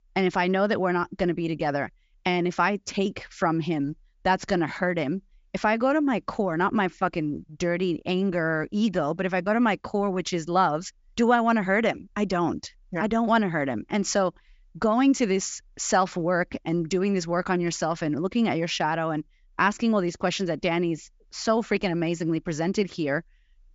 and if I know that we're not going to be together, and if I take from him, that's going to hurt him. If I go to my core, not my fucking dirty anger ego, but if I go to my core, which is love, do I wanna hurt him? I don't. Yeah. I don't wanna hurt him. And so, going to this self work and doing this work on yourself and looking at your shadow and asking all these questions that Danny's so freaking amazingly presented here